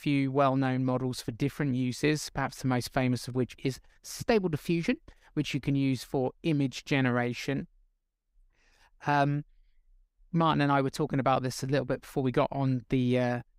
few well-known models for different uses. Perhaps the most famous of which is Stable Diffusion, which you can use for image generation. Um, Martin and I were talking about this a little bit before we got on the